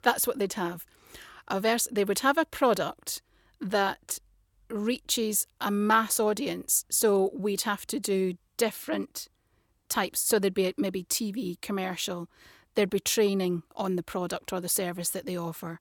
that's what they'd have a vers- they would have a product that reaches a mass audience so we'd have to do different types so there'd be maybe tv commercial there'd be training on the product or the service that they offer